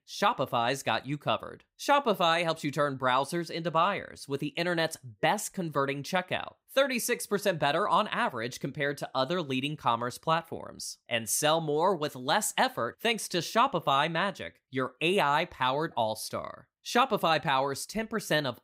Shopify's got you covered. Shopify helps you turn browsers into buyers with the internet's best converting checkout, 36% better on average compared to other leading commerce platforms. And sell more with less effort thanks to Shopify Magic, your AI powered all star. Shopify powers 10% of